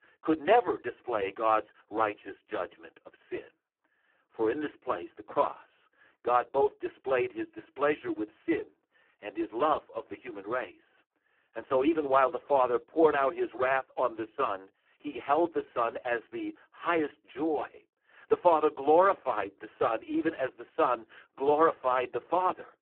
could never display God's righteous judgment of sin. For in this place, the cross, God both displayed his displeasure with sin and his love of the human race. And so even while the Father poured out his wrath on the Son, he held the Son as the highest joy. The Father glorified the Son even as the Son glorified the Father.